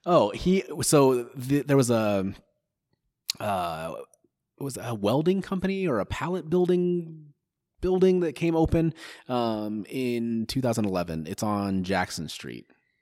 Oh, he so th- there was a uh was it a welding company or a pallet building building that came open um in two thousand eleven. It's on Jackson Street,